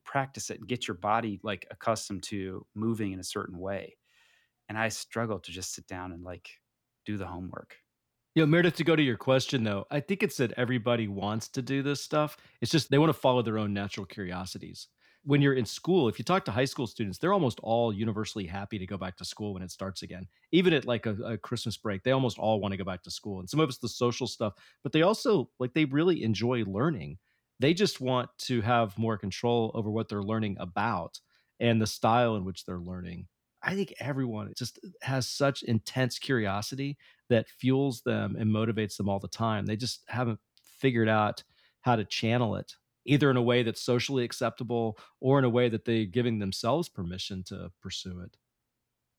practice it and get your body like accustomed to moving in a certain way. And I struggle to just sit down and like do the homework. You know, Meredith, to go to your question though, I think it's that everybody wants to do this stuff. It's just they want to follow their own natural curiosities. When you're in school, if you talk to high school students, they're almost all universally happy to go back to school when it starts again. Even at like a, a Christmas break, they almost all want to go back to school. And some of it's the social stuff, but they also like they really enjoy learning. They just want to have more control over what they're learning about and the style in which they're learning. I think everyone just has such intense curiosity that fuels them and motivates them all the time. They just haven't figured out how to channel it either in a way that's socially acceptable or in a way that they're giving themselves permission to pursue it